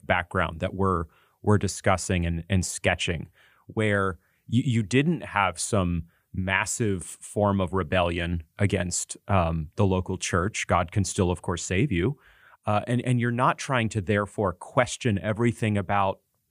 background that we're, we're discussing and, and sketching, where you, you didn't have some massive form of rebellion against um, the local church. God can still, of course, save you. Uh, and And you're not trying to, therefore, question everything about